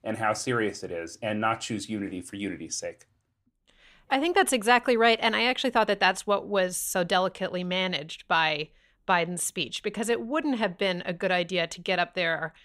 and how serious it is, and not choose unity for unity's sake. I think that's exactly right. And I actually thought that that's what was so delicately managed by Biden's speech, because it wouldn't have been a good idea to get up there